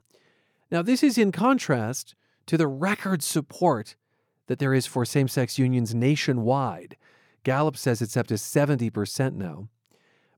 Now, this is in contrast to the record support that there is for same-sex unions nationwide. Gallup says it's up to 70% now.